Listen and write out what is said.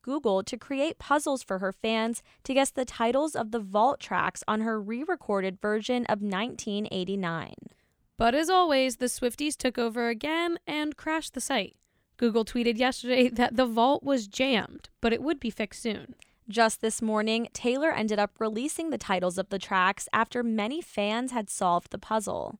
Google to create puzzles for her fans to guess the titles of the vault tracks on her re-recorded version of 1989. But as always, the Swifties took over again and crashed the site. Google tweeted yesterday that the vault was jammed, but it would be fixed soon. Just this morning, Taylor ended up releasing the titles of the tracks after many fans had solved the puzzle.